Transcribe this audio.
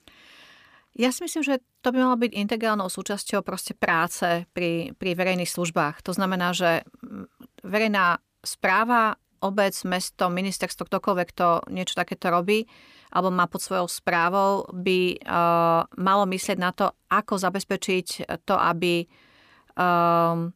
Ja si myslím, že to by malo byť integrálnou súčasťou proste práce pri, pri verejných službách. To znamená, že verejná správa, obec, mesto, ministerstvo, ktokoľvek to niečo takéto robí alebo má pod svojou správou, by uh, malo myslieť na to, ako zabezpečiť to, aby uh,